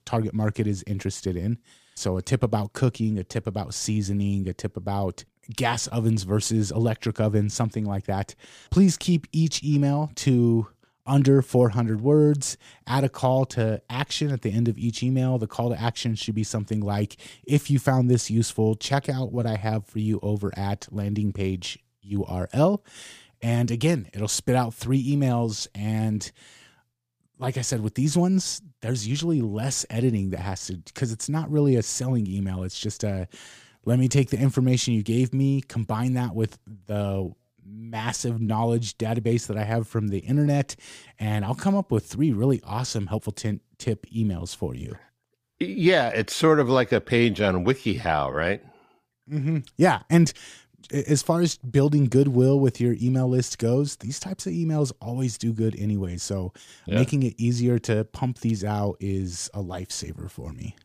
target market is interested in. So a tip about cooking, a tip about seasoning, a tip about gas ovens versus electric ovens, something like that. Please keep each email to under 400 words, add a call to action at the end of each email. The call to action should be something like If you found this useful, check out what I have for you over at landing page URL. And again, it'll spit out three emails. And like I said, with these ones, there's usually less editing that has to, because it's not really a selling email. It's just a let me take the information you gave me, combine that with the Massive knowledge database that I have from the internet, and I'll come up with three really awesome, helpful t- tip emails for you. Yeah, it's sort of like a page on WikiHow, right? Mm-hmm. Yeah. And as far as building goodwill with your email list goes, these types of emails always do good anyway. So yeah. making it easier to pump these out is a lifesaver for me.